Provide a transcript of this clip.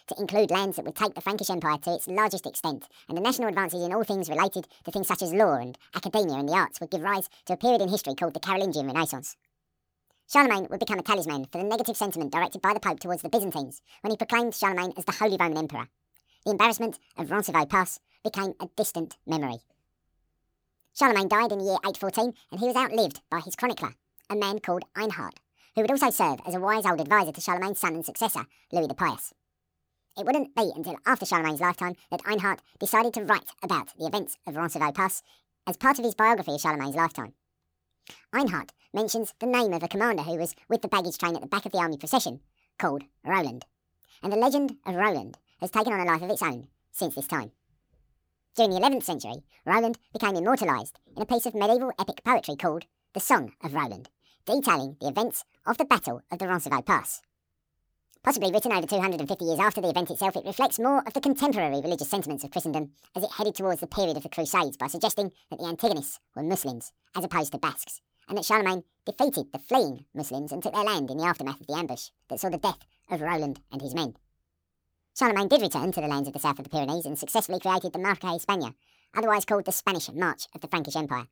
to include lands that would take the Frankish Empire to its largest extent, and the national advances in all things related to things such as law and Academia and the arts would give rise to a period in history called the Carolingian Renaissance. Charlemagne would become a talisman for the negative sentiment directed by the Pope towards the Byzantines when he proclaimed Charlemagne as the Holy Roman Emperor. The embarrassment of Roncesvalles Pass became a distant memory. Charlemagne died in the year 814 and he was outlived by his chronicler a man called Einhard who would also serve as a wise old advisor to Charlemagne's son and successor Louis the Pious it wouldn't be until after Charlemagne's lifetime that Einhard decided to write about the events of Roncevaux Pass as part of his biography of Charlemagne's lifetime Einhard Mentions the name of a commander who was with the baggage train at the back of the army procession called Roland. And the legend of Roland has taken on a life of its own since this time. During the 11th century, Roland became immortalised in a piece of medieval epic poetry called The Song of Roland, detailing the events of the battle. Of the Roncesvalles Pass. Possibly written over 250 years after the event itself, it reflects more of the contemporary religious sentiments of Christendom as it headed towards the period of the Crusades by suggesting that the Antigonists were Muslims as opposed to Basques, and that Charlemagne defeated the fleeing Muslims and took their land in the aftermath of the ambush that saw the death of Roland. And his men. Charlemagne did return to the lands of the south of the Pyrenees and successfully created the Marque Spagna, otherwise called the Spanish March of the Frankish Empire.